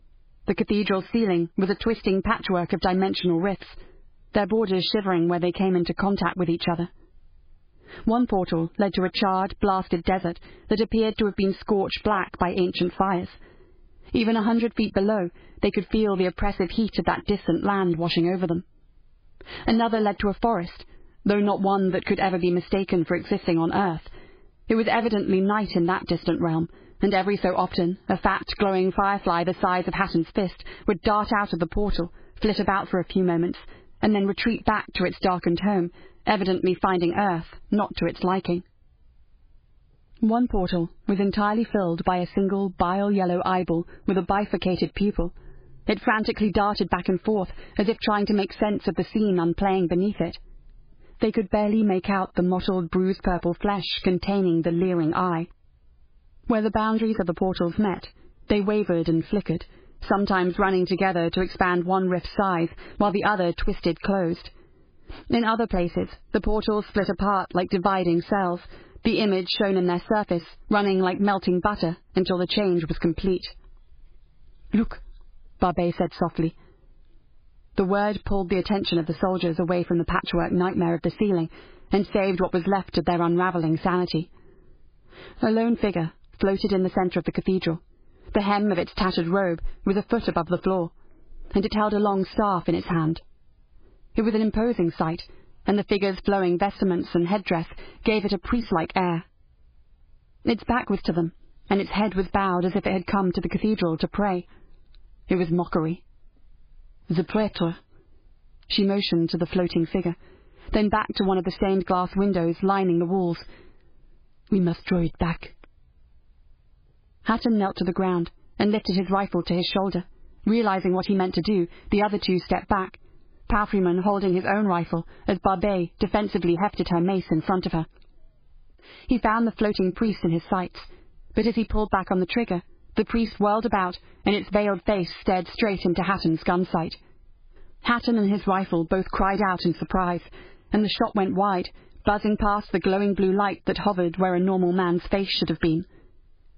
The cathedral ceiling was a twisting patchwork of dimensional rifts, their borders shivering where they came into contact with each other. One portal led to a charred, blasted desert. That appeared to have been scorched black by ancient fires. Even a hundred feet below, they could feel the oppressive heat of that distant land washing over them. Another led to a forest, though not one that could ever be mistaken for existing on Earth. It was evidently night in that distant realm, and every so often, a fat, glowing firefly the size of Hatton's fist would dart out of the portal, flit about for a few moments, and then retreat back to its darkened home, evidently finding Earth not to its liking one portal was entirely filled by a single bile yellow eyeball with a bifurcated pupil it frantically darted back and forth as if trying to make sense of the scene unplaying beneath it they could barely make out the mottled bruised purple flesh containing the leering eye. where the boundaries of the portals met they wavered and flickered sometimes running together to expand one rift's size while the other twisted closed in other places the portals split apart like dividing cells. The image shone in their surface, running like melting butter, until the change was complete. Look, Barbet said softly. The word pulled the attention of the soldiers away from the patchwork nightmare of the ceiling, and saved what was left of their unraveling sanity. A lone figure floated in the centre of the cathedral, the hem of its tattered robe was a foot above the floor, and it held a long staff in its hand. It was an imposing sight. And the figure's flowing vestments and headdress gave it a priest like air. Its back was to them, and its head was bowed as if it had come to the cathedral to pray. It was mockery. The prêtre. She motioned to the floating figure, then back to one of the stained glass windows lining the walls. We must draw it back. Hatton knelt to the ground and lifted his rifle to his shoulder. Realizing what he meant to do, the other two stepped back palfreyman holding his own rifle as Barbet defensively hefted her mace in front of her he found the floating priest in his sights but as he pulled back on the trigger the priest whirled about and its veiled face stared straight into hatton's gunsight hatton and his rifle both cried out in surprise and the shot went wide buzzing past the glowing blue light that hovered where a normal man's face should have been